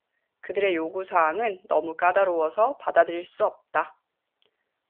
그들의 요구 사항은 너무 까다로워서 받아들일 수없 t